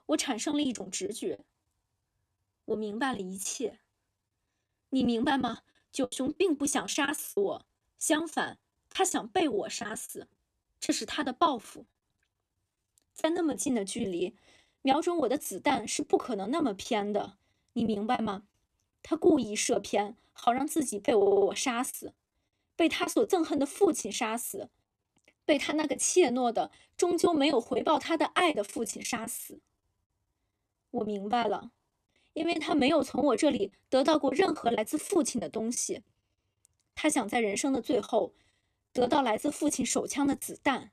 我产生了一种直觉。我明白了一切。你明白吗？九雄并不想杀死我，相反，他想被我杀死，这是他的报复。在那么近的距离，瞄准我的子弹是不可能那么偏的。你明白吗？他故意射偏，好让自己被我杀死。被他所憎恨的父亲杀死，被他那个怯懦的、终究没有回报他的爱的父亲杀死。我明白了，因为他没有从我这里得到过任何来自父亲的东西。他想在人生的最后，得到来自父亲手枪的子弹